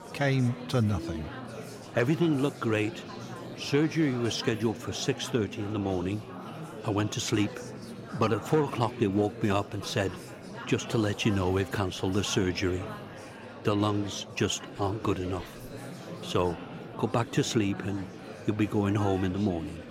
came to nothing. Everything looked great. Surgery was scheduled for six thirty in the morning. I went to sleep, but at four o'clock they woke me up and said, Just to let you know, we've cancelled the surgery. The lungs just aren't good enough. So go back to sleep and you'll be going home in the morning.